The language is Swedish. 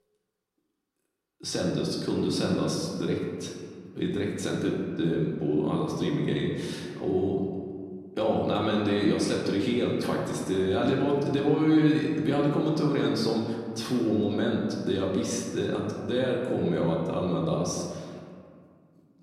Sändes, kunde sändas direkt direkt sänt ut på alla streaming grejer. Ja, nej, men det, Jag släppte det helt faktiskt. Det, ja, det var, det var ju, vi hade kommit överens om två moment där jag visste att där kommer jag att användas.